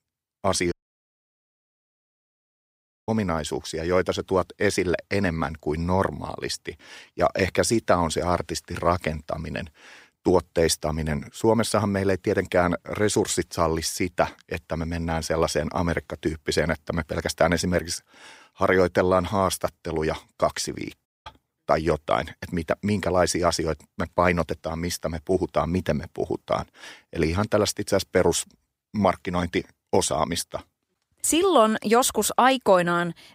asioita, ominaisuuksia, joita sä tuot esille enemmän kuin normaalisti. Ja ehkä sitä on se artistin rakentaminen, tuotteistaminen. Suomessahan meillä ei tietenkään resurssit salli sitä, että me mennään sellaiseen amerikkatyyppiseen, että me pelkästään esimerkiksi Harjoitellaan haastatteluja kaksi viikkoa tai jotain, että mitä, minkälaisia asioita me painotetaan, mistä me puhutaan, miten me puhutaan. Eli ihan tällaista itse asiassa perusmarkkinointiosaamista. Silloin joskus aikoinaan,